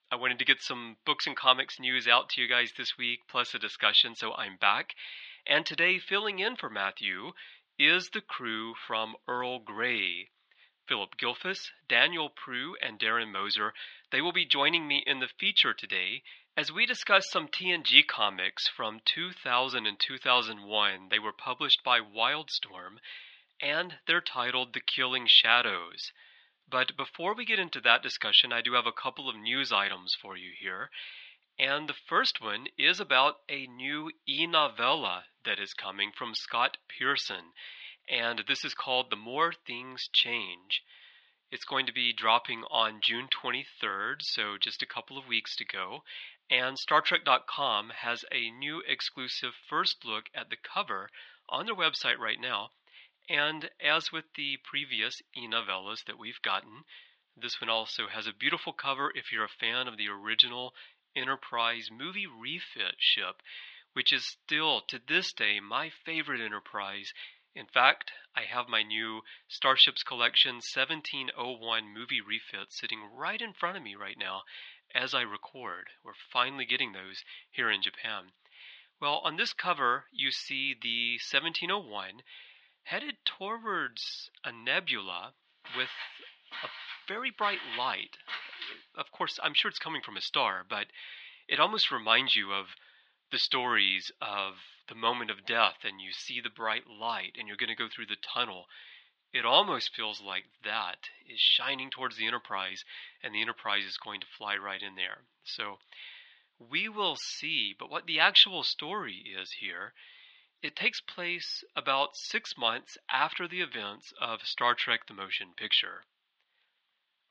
I wanted to get some books and comics news out to you guys this week, plus a discussion, so I'm back. And today, filling in for Matthew is the crew from Earl Grey, Philip Gilfus, Daniel Prue, and Darren Moser. They will be joining me in the feature today. As we discuss some TNG comics from 2000 and 2001, they were published by Wildstorm and they're titled The Killing Shadows. But before we get into that discussion, I do have a couple of news items for you here. And the first one is about a new e novella that is coming from Scott Pearson. And this is called The More Things Change. It's going to be dropping on June 23rd, so just a couple of weeks to go. And Star StarTrek.com has a new exclusive first look at the cover on their website right now. And as with the previous e that we've gotten, this one also has a beautiful cover if you're a fan of the original Enterprise movie refit ship, which is still to this day my favorite Enterprise. In fact, I have my new Starships Collection 1701 movie refit sitting right in front of me right now. As I record, we're finally getting those here in Japan. Well, on this cover, you see the 1701 headed towards a nebula with a very bright light. Of course, I'm sure it's coming from a star, but it almost reminds you of the stories of the moment of death, and you see the bright light, and you're going to go through the tunnel. It almost feels like that is shining towards the Enterprise, and the Enterprise is going to fly right in there. So we will see. But what the actual story is here, it takes place about six months after the events of Star Trek The Motion Picture.